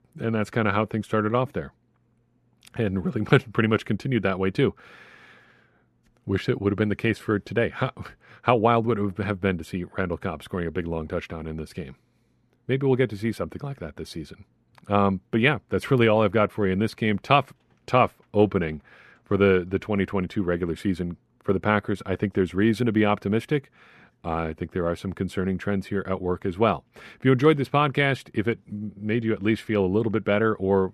And that's kind of how things started off there and really pretty much continued that way too. Wish it would have been the case for today. How, how wild would it have been to see Randall Cobb scoring a big long touchdown in this game? Maybe we'll get to see something like that this season. Um, but yeah, that's really all I've got for you in this game. Tough, tough opening for the, the 2022 regular season for the Packers. I think there's reason to be optimistic. Uh, I think there are some concerning trends here at work as well. If you enjoyed this podcast, if it made you at least feel a little bit better or